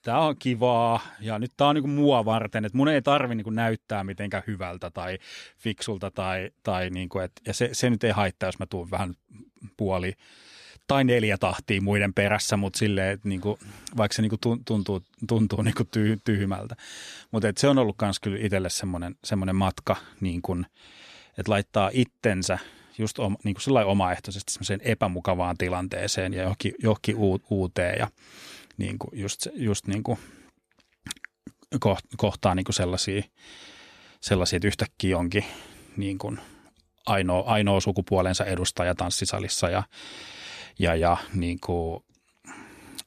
tämä on kivaa ja nyt tämä on niinku mua varten, että mun ei tarvitse niinku näyttää mitenkään hyvältä tai fiksulta tai, tai niin kuin, se, se nyt ei haittaa, jos mä tuun vähän puoli tai neljä tahtia muiden perässä, mutta silleen, et niinku, vaikka se niinku tuntuu, tuntuu niinku tyhmältä, mutta se on ollut myös kyllä itselle semmoinen matka niinku, että laittaa itsensä just niin kuin omaehtoisesti epämukavaan tilanteeseen ja johonkin, johonkin uuteen ja niin kuin just, just niin kuin kohtaa niin kuin sellaisia, sellaisia, että yhtäkkiä onkin niin ainoa, ainoa, sukupuolensa edustaja tanssisalissa ja, ja, ja, niin kuin,